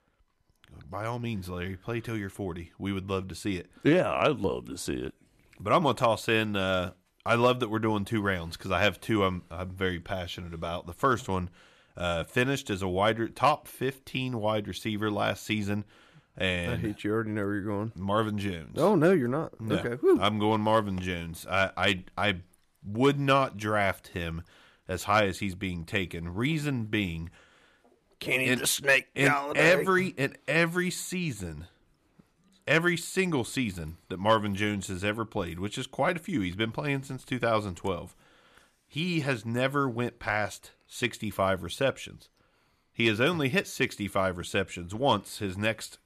by all means, Larry, play till you're forty. We would love to see it. Yeah, I'd love to see it. But I'm gonna toss in. Uh, I love that we're doing two rounds because I have two. I'm I'm very passionate about the first one. Uh, finished as a wide re- top fifteen wide receiver last season. And I hate you. I already know where you're going, Marvin Jones. Oh no, you're not. Yeah. Okay, whew. I'm going Marvin Jones. I, I I would not draft him as high as he's being taken. Reason being, Can can't just Snake. In Gallaudet. every in every season, every single season that Marvin Jones has ever played, which is quite a few, he's been playing since 2012. He has never went past 65 receptions. He has only hit 65 receptions once. His next